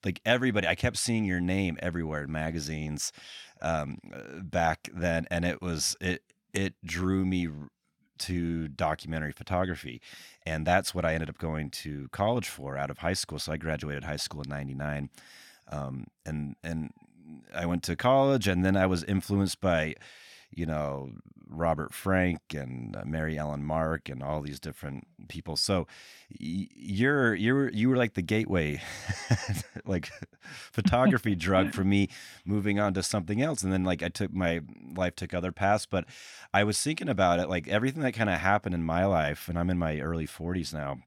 like everybody i kept seeing your name everywhere in magazines um back then and it was it it drew me to documentary photography and that's what i ended up going to college for out of high school so i graduated high school in 99. Um, and and I went to college, and then I was influenced by, you know, Robert Frank and Mary Ellen Mark and all these different people. So you're you're you were like the gateway, like, photography drug for me, moving on to something else. And then like I took my life took other paths, but I was thinking about it, like everything that kind of happened in my life. And I'm in my early 40s now.